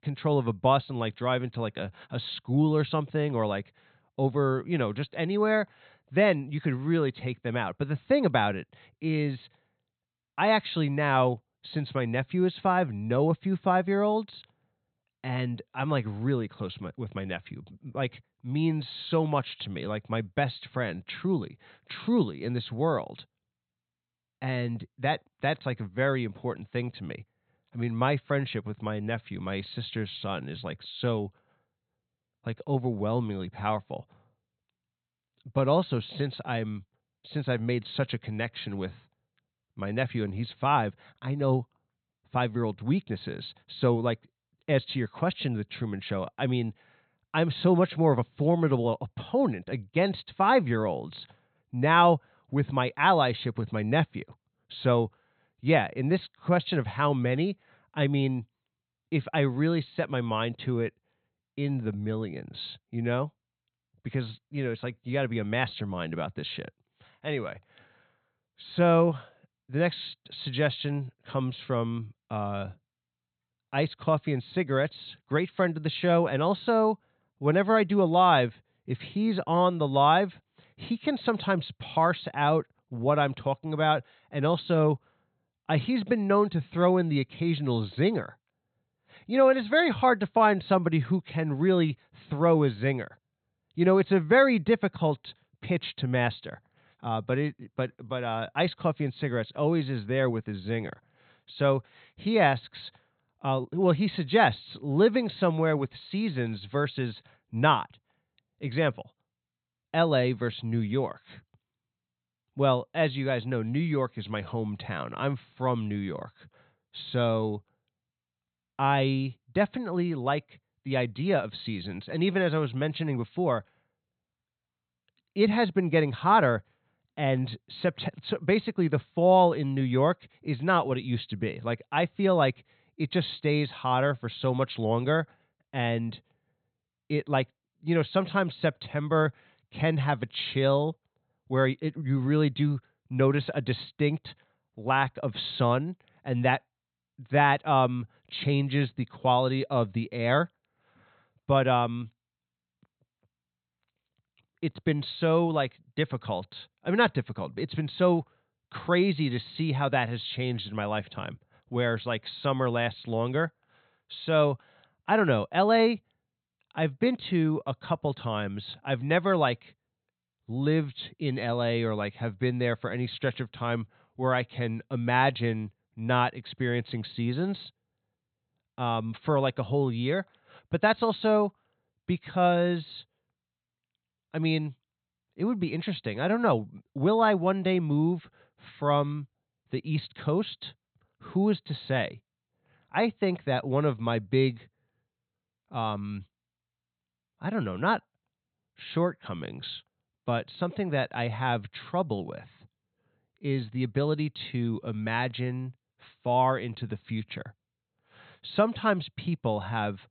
control of a bus and like drive into like a, a school or something or like over, you know, just anywhere, then you could really take them out. But the thing about it is I actually now since my nephew is five know a few five-year-olds and i'm like really close with my nephew like means so much to me like my best friend truly truly in this world and that that's like a very important thing to me i mean my friendship with my nephew my sister's son is like so like overwhelmingly powerful but also since i'm since i've made such a connection with my nephew and he's 5. I know 5-year-old weaknesses. So like as to your question to the Truman show, I mean, I'm so much more of a formidable opponent against 5-year-olds now with my allyship with my nephew. So yeah, in this question of how many, I mean, if I really set my mind to it in the millions, you know? Because, you know, it's like you got to be a mastermind about this shit. Anyway, so the next suggestion comes from uh, Ice Coffee and Cigarettes, great friend of the show. And also, whenever I do a live, if he's on the live, he can sometimes parse out what I'm talking about. And also, uh, he's been known to throw in the occasional zinger. You know, it is very hard to find somebody who can really throw a zinger. You know, it's a very difficult pitch to master. Uh, but it, but, but uh, ice coffee and cigarettes always is there with a zinger. So he asks, uh, well, he suggests living somewhere with seasons versus not. Example, L.A. versus New York. Well, as you guys know, New York is my hometown. I'm from New York, so I definitely like the idea of seasons. And even as I was mentioning before, it has been getting hotter and september, so basically the fall in new york is not what it used to be like i feel like it just stays hotter for so much longer and it like you know sometimes september can have a chill where it you really do notice a distinct lack of sun and that that um changes the quality of the air but um it's been so like difficult i mean not difficult but it's been so crazy to see how that has changed in my lifetime whereas like summer lasts longer so i don't know la i've been to a couple times i've never like lived in la or like have been there for any stretch of time where i can imagine not experiencing seasons um for like a whole year but that's also because I mean, it would be interesting. I don't know, will I one day move from the East Coast? Who is to say? I think that one of my big um I don't know, not shortcomings, but something that I have trouble with is the ability to imagine far into the future. Sometimes people have